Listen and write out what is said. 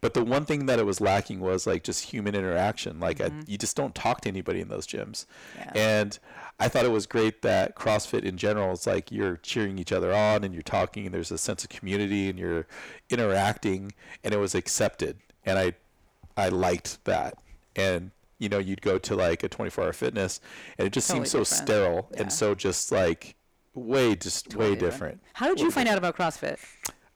but the one thing that it was lacking was like just human interaction like mm-hmm. I, you just don't talk to anybody in those gyms yeah. and i thought it was great that crossfit in general is like you're cheering each other on and you're talking and there's a sense of community and you're interacting and it was accepted and i i liked that and you know, you'd go to like a twenty four hour fitness and it just totally seems so sterile yeah. and so just like way just totally way different. different. How did what you did find you out different? about